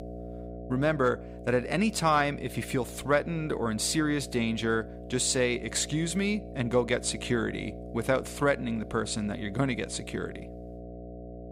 Remember that at any time, if you feel threatened or in serious danger, just say, Excuse me, and go get security without threatening the person that you're going to get security.